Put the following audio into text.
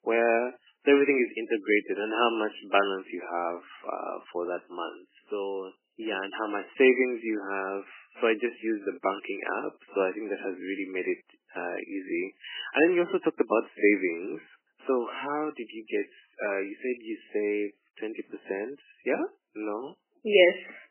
where so everything is integrated and how much balance you have uh, for that month so yeah, and how much savings you have? So I just use the banking app. So I think that has really made it uh, easy. And then you also talked about savings. So how did you get? Uh, you said you save twenty percent. Yeah, no. Yes.